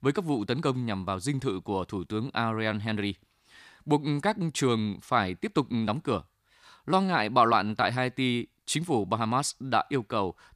với các vụ tấn công nhằm vào dinh thự của thủ tướng Arielle Henry buộc các trường phải tiếp tục đóng cửa, lo ngại bạo loạn tại Haiti, chính phủ Bahamas đã yêu cầu